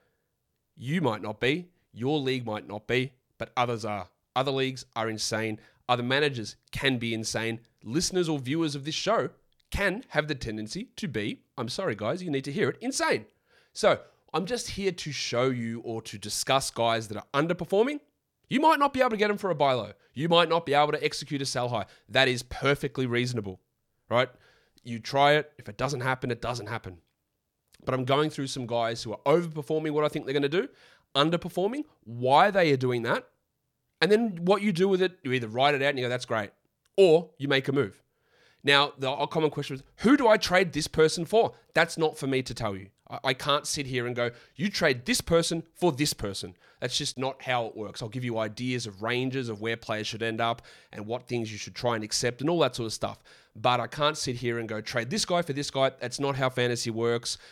You might not be. Your league might not be, but others are. Other leagues are insane. Other managers can be insane. Listeners or viewers of this show can have the tendency to be, I'm sorry guys, you need to hear it, insane. So I'm just here to show you or to discuss guys that are underperforming. You might not be able to get them for a buy low. You might not be able to execute a sell high. That is perfectly reasonable, right? You try it. If it doesn't happen, it doesn't happen. But I'm going through some guys who are overperforming what I think they're going to do, underperforming, why they are doing that. And then what you do with it, you either write it out and you go, that's great, or you make a move now the common question is who do i trade this person for that's not for me to tell you i can't sit here and go you trade this person for this person that's just not how it works i'll give you ideas of ranges of where players should end up and what things you should try and accept and all that sort of stuff but i can't sit here and go trade this guy for this guy that's not how fantasy works